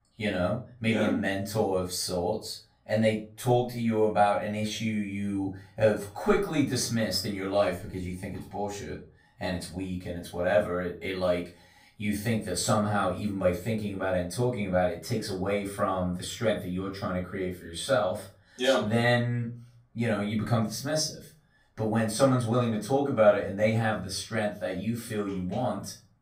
You know, maybe yeah. a mentor of sorts and they talk to you about an issue you have quickly dismissed in your life because you think it's bullshit and it's weak and it's whatever it, it like you think that somehow even by thinking about it and talking about it it takes away from the strength that you're trying to create for yourself yeah. then you know you become dismissive but when someone's willing to talk about it and they have the strength that you feel you want